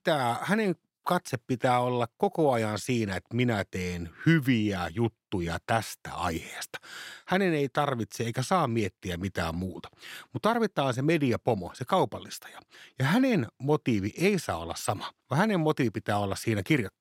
hänen katse pitää olla koko ajan siinä, että minä teen hyviä juttuja. Tästä aiheesta. Hänen ei tarvitse eikä saa miettiä mitään muuta, mutta tarvitaan se mediapomo, se kaupallistaja. Ja hänen motiivi ei saa olla sama, vaan hänen motiivi pitää olla siinä